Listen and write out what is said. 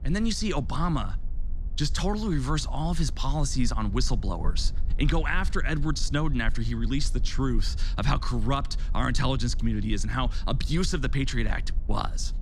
and then you see Obama. Just totally reverse all of his policies on whistleblowers and go after Edward Snowden after he released the truth of how corrupt our intelligence community is and how abusive the Patriot Act was.